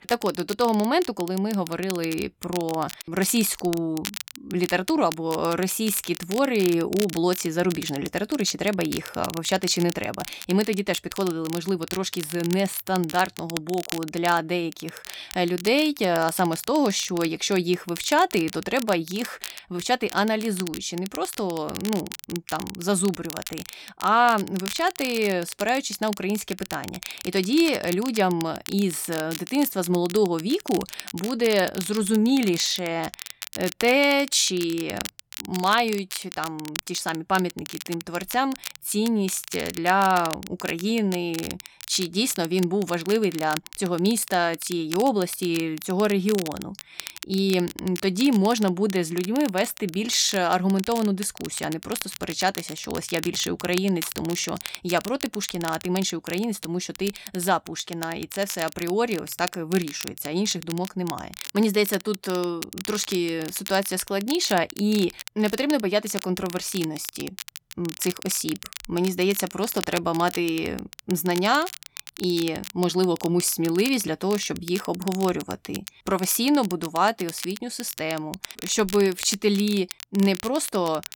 Так, от до того моменту, коли ми говорили про російську. Літературу або російські твори у блоці зарубіжної літератури, чи треба їх вивчати чи не треба. І ми тоді теж підходили, можливо, трошки з нестандартного боку для деяких людей, а саме з того, що якщо їх вивчати, то треба їх вивчати, аналізуючи, не просто ну, там, зазубрювати, а вивчати, спираючись на українське питання. І тоді людям із дитинства, з молодого віку буде зрозуміліше. Те, чи мають там ті ж самі пам'ятники тим творцям цінність для України. Чи дійсно він був важливий для цього міста, цієї області, цього регіону. І тоді можна буде з людьми вести більш аргументовану дискусію, а не просто сперечатися, що ось я більше українець, тому що я проти Пушкіна, а ти менший українець, тому що ти за Пушкіна, і це все апріорі ось так вирішується. А інших думок немає. Мені здається, тут трошки ситуація складніша і не потрібно боятися контроверсійності цих осіб. Мені здається, просто треба мати знання. І можливо комусь сміливість для того, щоб їх обговорювати, професійно будувати освітню систему, щоб вчителі не просто